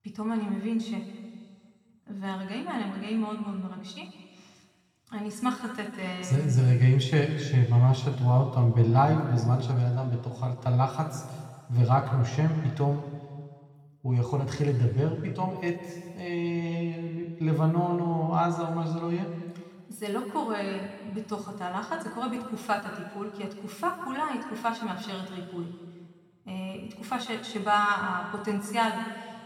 פתאום אני מבין ש... והרגעים האלה הם רגעים מאוד מאוד מרגשים. אני אשמח לתת... זה, euh... זה רגעים ש, שממש את רואה אותם בלייב, בזמן שהבן אדם בתוך הלחץ ורק נושם, פתאום הוא יכול להתחיל לדבר פתאום את אה, לבנון או עזה או מה שזה לא יהיה? זה לא קורה בתוך הלחץ, זה קורה בתקופת הטיפול, כי התקופה כולה היא תקופה שמאפשרת ריפוי. אה, היא תקופה ש, שבה הפוטנציאל...